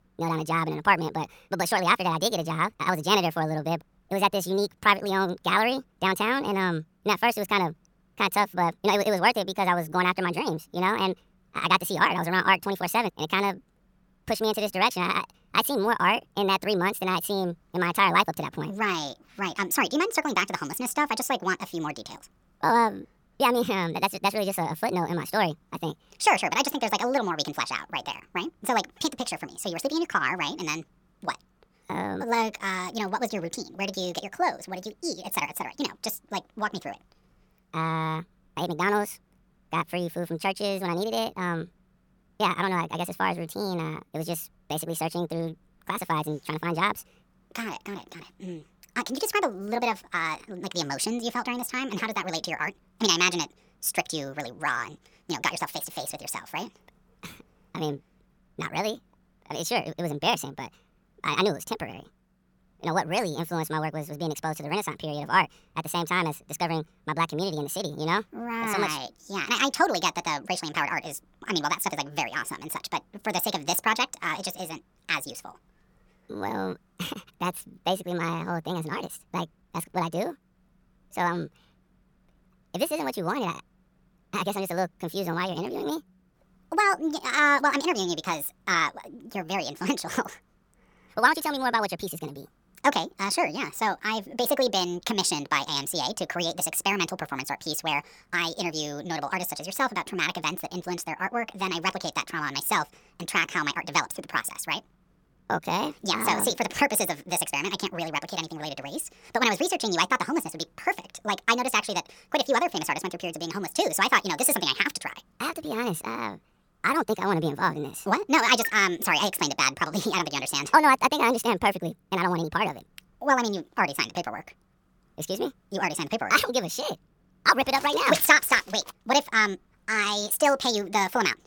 nail down a job in an apartment. But, but but shortly after that, I did get a job. I, I was a janitor for a little bit. It was at this unique privately owned gallery downtown, and um, you at first it was kind of, kind of tough, but you know, it was it was worth it because I was going after my dreams, you know, and I, I got to see art. I was around art twenty-four-seven, and it kind of pushed me into this direction. I, I i'd seen more art in that three months than i'd seen in my entire life up to that point right right i'm um, sorry do you mind circling back to the homelessness stuff i just like want a few more details oh um yeah i mean um that, that's that's really just a, a footnote in my story i think sure sure but i just think there's like a little more we can flesh out right there right so like paint the picture for me so you were sleeping in your car right and then what um like uh, you know what was your routine? Where did you get your clothes? What did you eat, et cetera, et cetera? You know, just like walk me through it uh I ate McDonald's, got free food from churches when I needed it um yeah, I don't know I, I guess as far as routine, uh it was just basically searching through classifieds and trying to find jobs got it, got it, got it, mm. Uh, can you describe a little bit of uh, like the emotions you felt during this time, and how does that relate to your art? I mean, I imagine it stripped you really raw, and you know, got yourself face to face with yourself, right? I mean, not really. I mean, it, sure, it, it was embarrassing, but I, I knew it was temporary. You know, what really influenced my work was was being exposed to the Renaissance period of art, at the same time as discovering. My black community in the city, you know? Right. So much, Yeah. And I, I totally get that the racially empowered art is I mean, well, that stuff is like very awesome and such, but for the sake of this project, uh, it just isn't as useful. Well, that's basically my whole thing as an artist. Like, that's what I do. So um if this isn't what you wanted, I I guess I'm just a little confused on why you're interviewing me. Well, uh, well, I'm interviewing you because uh, you're very influential. well, why don't you tell me more about what your piece is going to be? Okay, uh, sure, yeah. So I've basically been commissioned by AMCA to create this experimental performance art piece where I interview notable artists such as yourself about traumatic events that influence their artwork. Then I replicate that trauma on myself and track how my art develops through the process, right? Okay, yeah, oh. so see, for the purposes of this experiment, I can't really replicate anything related to race, but when I was researching you, I thought the homelessness would be perfect. Like I noticed actually that quite a few other famous artists went through periods of being homeless, too, so I thought, you know, this is something I have to try. I have to be honest, uh, I don't think I want to be involved in this. what? No, I just um sorry, I explained it bad, probably. I don't think you understand. Oh no, I, I think I understand perfectly, and I don't want any part of it. Well, I mean, you already signed the paperwork. Excuse me? You already signed the paperwork. I don't give a shit. I'll rip it up right now. Wait, stop, stop. Wait. What if um, I still pay you the full amount?